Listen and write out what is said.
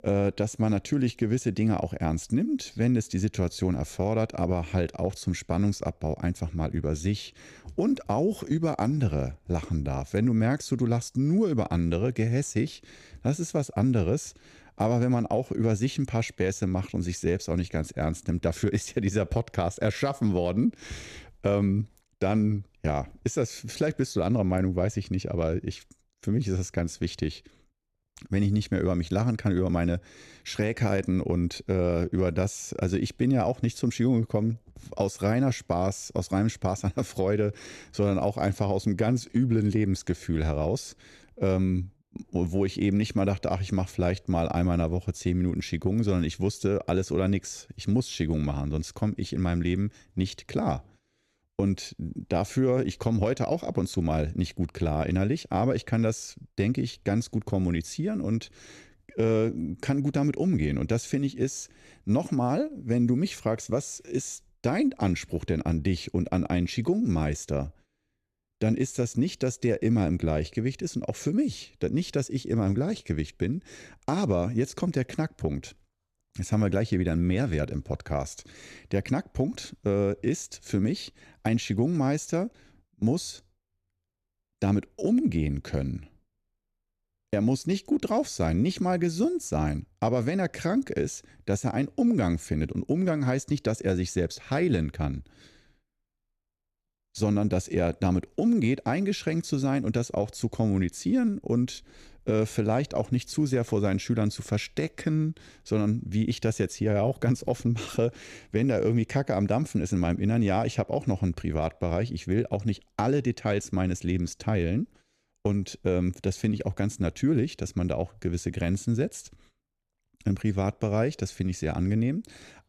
Dass man natürlich gewisse Dinge auch ernst nimmt, wenn es die Situation erfordert, aber halt auch zum Spannungsabbau einfach mal über sich und auch über andere lachen darf. Wenn du merkst, du, du lachst nur über andere gehässig, das ist was anderes. Aber wenn man auch über sich ein paar Späße macht und sich selbst auch nicht ganz ernst nimmt, dafür ist ja dieser Podcast erschaffen worden. Dann ja, ist das vielleicht bist du anderer Meinung, weiß ich nicht. Aber ich für mich ist das ganz wichtig wenn ich nicht mehr über mich lachen kann, über meine Schrägheiten und äh, über das. Also ich bin ja auch nicht zum Schigung gekommen, aus reiner Spaß, aus reinem Spaß an der Freude, sondern auch einfach aus einem ganz üblen Lebensgefühl heraus, ähm, wo ich eben nicht mal dachte, ach, ich mache vielleicht mal einmal in der Woche zehn Minuten Schigung, sondern ich wusste alles oder nichts, ich muss Schigung machen, sonst komme ich in meinem Leben nicht klar. Und dafür, ich komme heute auch ab und zu mal nicht gut klar innerlich, aber ich kann das, denke ich, ganz gut kommunizieren und äh, kann gut damit umgehen. Und das finde ich ist, nochmal, wenn du mich fragst, was ist dein Anspruch denn an dich und an einen Qigong-Meister, dann ist das nicht, dass der immer im Gleichgewicht ist und auch für mich. Dass nicht, dass ich immer im Gleichgewicht bin, aber jetzt kommt der Knackpunkt. Jetzt haben wir gleich hier wieder einen Mehrwert im Podcast. Der Knackpunkt äh, ist für mich, ein Qigong-Meister muss damit umgehen können. Er muss nicht gut drauf sein, nicht mal gesund sein, aber wenn er krank ist, dass er einen Umgang findet. Und Umgang heißt nicht, dass er sich selbst heilen kann sondern dass er damit umgeht, eingeschränkt zu sein und das auch zu kommunizieren und äh, vielleicht auch nicht zu sehr vor seinen Schülern zu verstecken, sondern wie ich das jetzt hier ja auch ganz offen mache, wenn da irgendwie Kacke am Dampfen ist in meinem Innern, ja, ich habe auch noch einen Privatbereich, ich will auch nicht alle Details meines Lebens teilen und ähm, das finde ich auch ganz natürlich, dass man da auch gewisse Grenzen setzt. Im Privatbereich, das finde ich sehr angenehm,